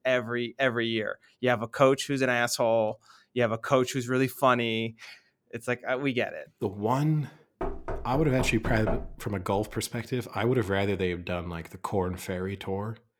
every every year. You have a coach who's an asshole. You have a coach who's really funny. It's like we get it. The one I would have actually, from a golf perspective, I would have rather they have done like the Corn Ferry Tour.